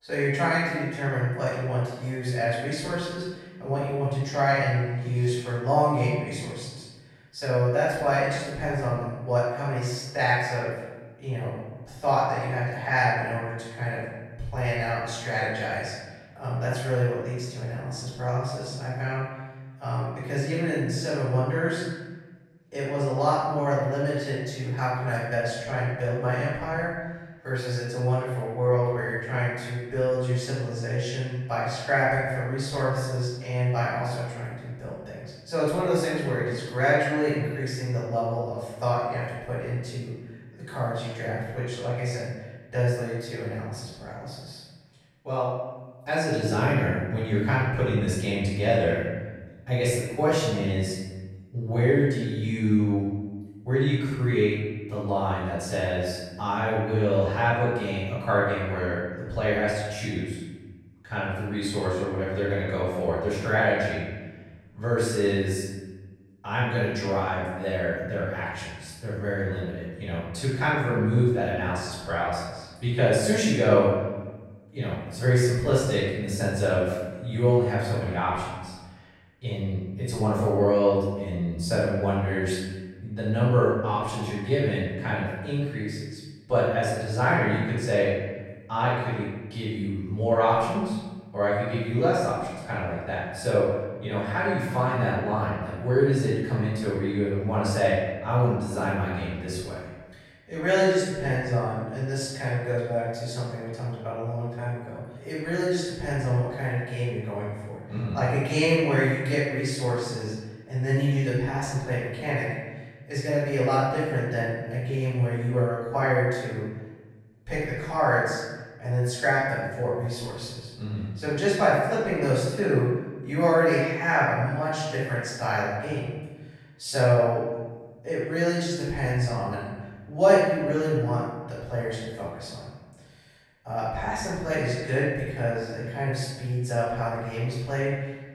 so you're trying to determine what you want to use as resources and what you want to try and use for long game resources so that's why it just depends on what how many stacks of you know thought that you have to have in order to kind of plan out and strategize um, that's really what leads to analysis paralysis i found um, because even in seven wonders it was a lot more limited to how can i best try and build my empire versus it's a wonderful world where you're trying to build your civilization by scrapping for resources and by also trying to build things. So it's one of those things where it is gradually increasing the level of thought you have to put into the cards you draft, which like I said, does lead to analysis paralysis. Well, as a designer when you're kind of putting this game together, I guess the question is where do you where do you create the line that says I will have a game, a card game where the player has to choose, kind of the resource or whatever they're going to go for their strategy, versus I'm going to drive their their actions. They're very limited, you know, to kind of remove that analysis paralysis because Sushi Go, you know, it's very simplistic in the sense of you only have so many options. In It's a Wonderful World, in Seven Wonders. The number of options you're given kind of increases. But as a designer, you could say, I could give you more options or I could give you less options, kind of like that. So, you know, how do you find that line? Like, where does it come into it where you want to say, I want to design my game this way? It really just depends on, and this kind of goes back to something we talked about a long time ago. It really just depends on what kind of game you're going for. Mm-hmm. Like a game where you get resources and then you do the pass and play mechanic. Is going to be a lot different than a game where you are required to pick the cards and then scrap them for resources. Mm-hmm. So, just by flipping those two, you already have a much different style of game. So, it really just depends on what you really want the players to focus on. Uh, pass and play is good because it kind of speeds up how the game is played,